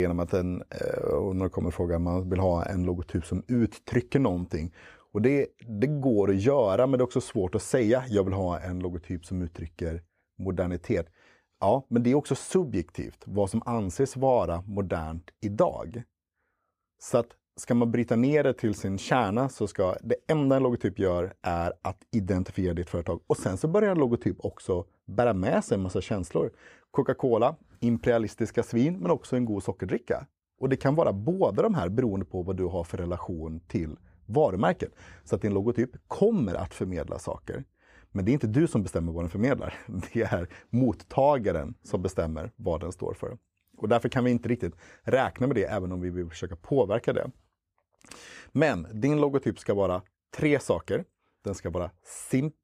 om att, den, kommer att fråga, man vill ha en logotyp som uttrycker någonting. Och det, det går att göra, men det är också svårt att säga. Jag vill ha en logotyp som uttrycker modernitet. Ja, men det är också subjektivt vad som anses vara modernt idag. Så att, Ska man bryta ner det till sin kärna så ska det enda en logotyp gör är att identifiera ditt företag. Och sen så börjar en logotyp också bära med sig en massa känslor. Coca-Cola, imperialistiska svin, men också en god sockerdricka. Och det kan vara båda de här beroende på vad du har för relation till varumärket. Så att din logotyp kommer att förmedla saker. Men det är inte du som bestämmer vad den förmedlar. Det är mottagaren som bestämmer vad den står för. Och Därför kan vi inte riktigt räkna med det, även om vi vill försöka påverka det. Men din logotyp ska vara tre saker. Den ska vara